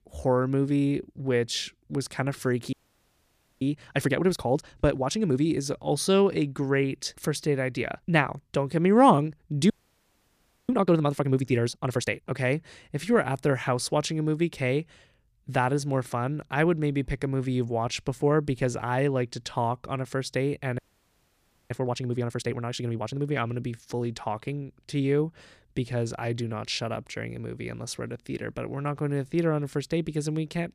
horror movie which was kind of freaky. I forget what it was called, but watching a movie is also a great first date idea. Now, don't get me wrong, do not go to the motherfucking movie theaters on a first date, okay? If you're at their house watching a movie, K, okay, that is more fun. I would maybe pick a movie you've watched before because I like to talk on a first date, and if we're watching a movie on a first date, we're not actually going to be watching the movie. I'm going to be fully talking to you. Because I do not shut up during a movie unless we're at a theater, but we're not going to a theater on a first date because then we can't